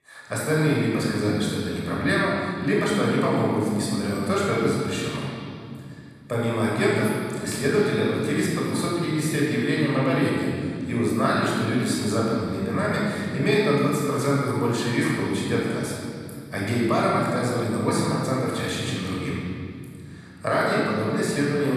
Остальные либо сказали, что это не проблема, либо что они помогут, несмотря на то, что это запрещено. Помимо агентов, исследователи обратились по 250 объявлениям об аренде и узнали, что люди с незападными именами имеют на 20% больший риск получить отказ. А гей-парам отказывали на 8% чаще, чем другим. Ранее подобные исследования